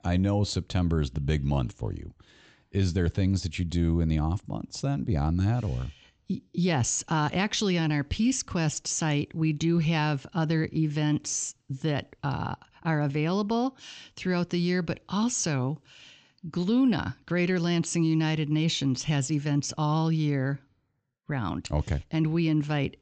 i know september is the big month for you is there things that you do in the off months then beyond that or Yes, uh, actually on our Peace Quest site, we do have other events that uh, are available throughout the year, but also Gluna, Greater Lansing United Nations, has events all year round. okay And we invite